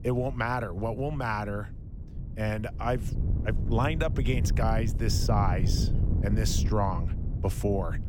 it won't matter. What will matter, and I've I've lined up against guys this size and this strong before,